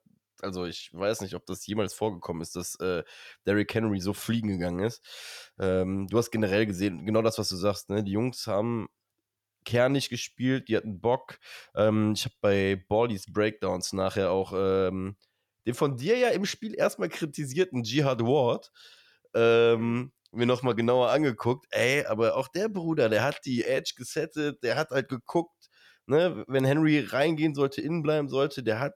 Also ich weiß nicht, ob das jemals vorgekommen ist, dass äh, Derrick Henry so fliegen gegangen ist. Ähm, du hast generell gesehen, genau das, was du sagst, ne? die Jungs haben. Kern nicht gespielt, die hatten Bock. Ähm, ich habe bei Baldy's Breakdowns nachher auch ähm, den von dir ja im Spiel erstmal kritisierten Jihad Ward ähm, mir nochmal genauer angeguckt. Ey, aber auch der Bruder, der hat die Edge gesetzt, der hat halt geguckt, ne, wenn Henry reingehen sollte, innen bleiben sollte, der